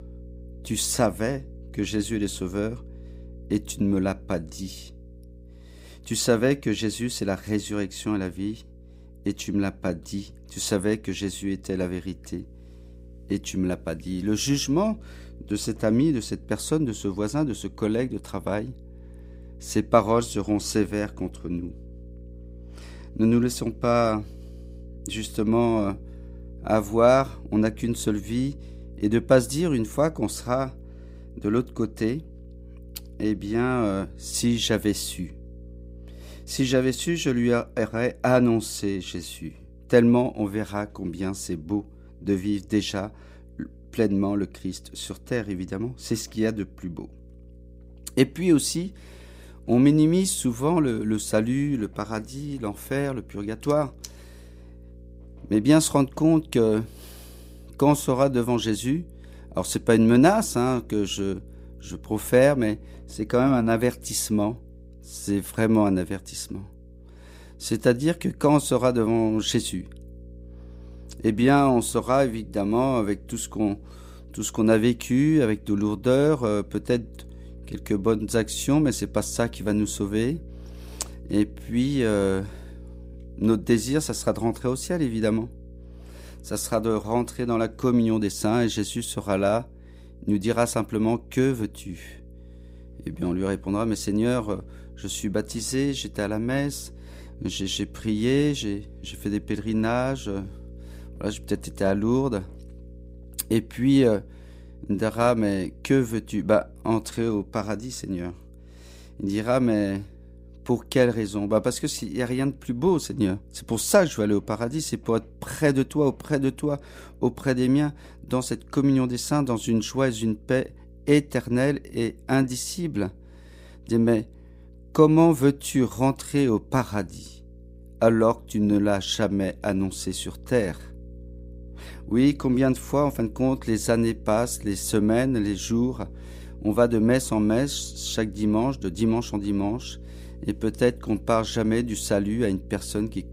tu savais que Jésus est le sauveur, et tu ne me l'as pas dit. Tu savais que Jésus, c'est la résurrection et la vie, et tu ne me l'as pas dit. Tu savais que Jésus était la vérité, et tu ne me l'as pas dit. Le jugement de cet ami, de cette personne, de ce voisin, de ce collègue de travail, ces paroles seront sévères contre nous. Ne nous, nous laissons pas, justement, avoir, on n'a qu'une seule vie, et de ne pas se dire une fois qu'on sera de l'autre côté, eh bien, euh, si j'avais su. Si j'avais su, je lui aurais annoncé Jésus. Tellement on verra combien c'est beau de vivre déjà pleinement le Christ sur terre, évidemment. C'est ce qu'il y a de plus beau. Et puis aussi, on minimise souvent le, le salut, le paradis, l'enfer, le purgatoire. Mais bien se rendre compte que quand on sera devant Jésus, alors ce n'est pas une menace hein, que je, je profère, mais c'est quand même un avertissement. C'est vraiment un avertissement. C'est-à-dire que quand on sera devant Jésus, eh bien, on sera évidemment avec tout ce qu'on, tout ce qu'on a vécu, avec de lourdeur, euh, peut-être quelques bonnes actions, mais c'est pas ça qui va nous sauver. Et puis, euh, notre désir, ça sera de rentrer au ciel, évidemment. Ça sera de rentrer dans la communion des saints, et Jésus sera là, il nous dira simplement :« Que veux-tu » Eh bien, on lui répondra :« Mais Seigneur. « Je suis baptisé, j'étais à la messe, j'ai, j'ai prié, j'ai, j'ai fait des pèlerinages, voilà, j'ai peut-être été à Lourdes. » Et puis, euh, il me dira, Mais que veux-tu »« bah, Entrer au paradis, Seigneur. » Il me dira, « Mais pour quelle raison ?»« Bah, Parce qu'il n'y a rien de plus beau, Seigneur. »« C'est pour ça que je veux aller au paradis, c'est pour être près de toi, auprès de toi, auprès des miens, dans cette communion des saints, dans une joie et une paix éternelle et indicible. » Comment veux-tu rentrer au paradis alors que tu ne l'as jamais annoncé sur terre Oui, combien de fois, en fin de compte, les années passent, les semaines, les jours On va de messe en messe chaque dimanche, de dimanche en dimanche, et peut-être qu'on ne part jamais du salut à une personne qui ne